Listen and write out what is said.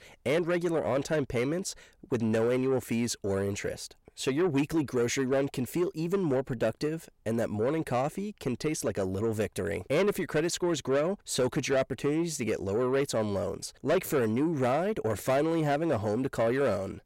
and regular on time payments with no annual fees or interest. So your weekly grocery run can feel even more productive, and that morning coffee can taste like a little victory. And if your credit scores grow, so could your opportunities to get lower rates on loans, like for a new ride or finally having a home to call your own.